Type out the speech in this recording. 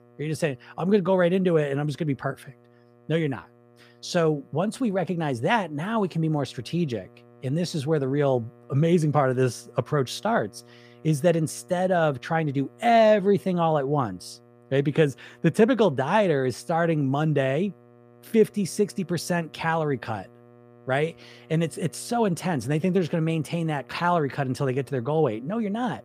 you're just saying i'm going to go right into it and i'm just going to be perfect no you're not so once we recognize that now we can be more strategic and this is where the real amazing part of this approach starts is that instead of trying to do everything all at once, right? Because the typical dieter is starting monday, 50-60% calorie cut, right? And it's it's so intense. And they think they're going to maintain that calorie cut until they get to their goal weight. No, you're not.